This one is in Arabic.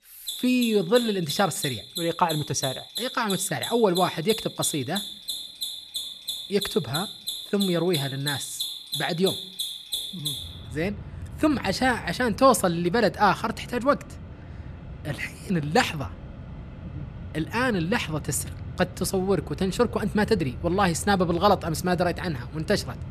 في ظل الانتشار السريع والايقاع المتسارع ايقاع متسارع اول واحد يكتب قصيده يكتبها ثم يرويها للناس بعد يوم زين ثم عشان عشان توصل لبلد اخر تحتاج وقت الحين اللحظه الان اللحظه تسرق قد تصورك وتنشرك وانت ما تدري والله سنابه بالغلط امس ما دريت عنها وانتشرت